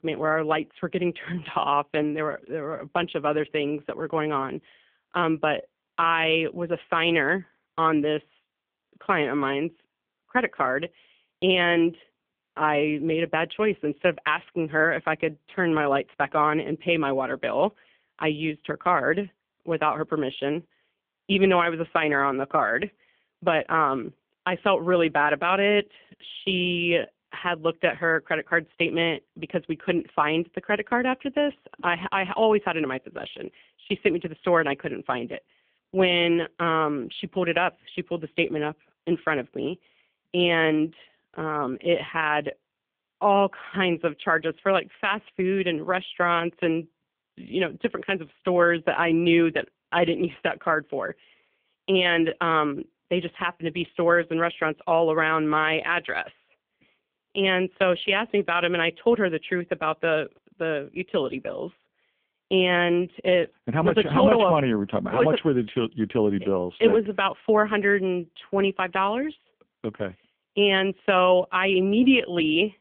where our lights were getting turned off and there were there were a bunch of other things that were going on um, but I was a signer on this client of mine's credit card and I made a bad choice instead of asking her if I could turn my lights back on and pay my water bill I used her card without her permission. Even though I was a signer on the card, but um, I felt really bad about it. She had looked at her credit card statement because we couldn't find the credit card after this. I, I always had it in my possession. She sent me to the store and I couldn't find it. When um, she pulled it up, she pulled the statement up in front of me, and um, it had all kinds of charges for like fast food and restaurants and you know different kinds of stores that I knew that. I didn't use that card for. And um, they just happened to be stores and restaurants all around my address. And so she asked me about them and I told her the truth about the, the utility bills and it and how much, was a total. How much of, money are we talking about? How much a, were the t- utility bills? It, it that, was about $425. Okay. And so I immediately